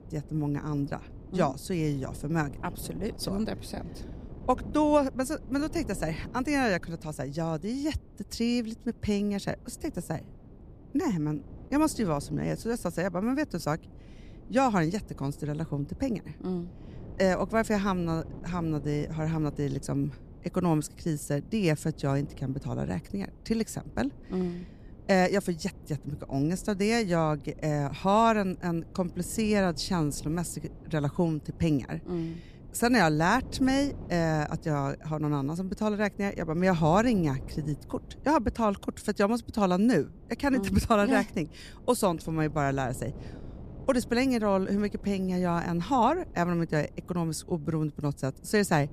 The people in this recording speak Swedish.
jätte andra, mm. ja, så är jag förmögen. Absolut, så procent. Men antingen hade jag kunnat ta, så här, ja det är jättetrevligt med pengar, så här, och så tänkte jag, så här, nej men jag måste ju vara som jag är. Så jag sa, så här, jag bara, men vet du en sak, jag har en jättekonstig relation till pengar. Mm. Och Varför jag hamnade, hamnade i, har hamnat i liksom ekonomiska kriser, det är för att jag inte kan betala räkningar. Till exempel. Mm. Jag får jättemycket ångest av det. Jag har en, en komplicerad känslomässig relation till pengar. Mm. Sen har jag lärt mig att jag har någon annan som betalar räkningar. Jag, bara, men jag har inga kreditkort. Jag har betalkort för att jag måste betala nu. Jag kan inte mm. betala yeah. räkning. Och Sånt får man ju bara lära sig. Och det spelar ingen roll hur mycket pengar jag än har, även om jag inte är ekonomiskt oberoende på något sätt, så är, det så, här,